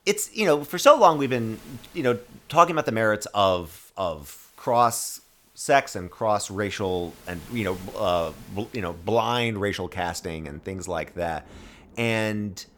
it's you know for so long we've been you know talking about the merits of of cross sex and cross racial and you know uh bl- you know blind racial casting and things like that and